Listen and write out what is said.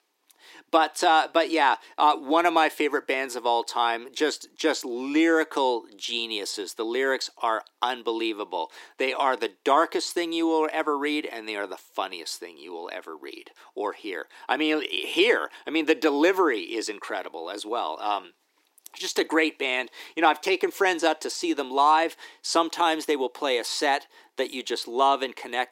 but, uh, but yeah, uh, one of my favorite bands of all time. Just, just lyrical geniuses. The lyrics are unbelievable. They are the darkest thing you will ever read, and they are the funniest thing you will ever read or hear. I mean, here, I mean, the delivery is incredible as well. Um, just a great band you know i've taken friends out to see them live sometimes they will play a set that you just love and